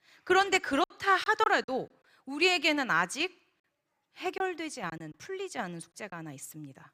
그런데 그렇다 하더라도 우리에게는 아직 해결되지 않은, 풀리지 않은 숙제가 하나 있습니다.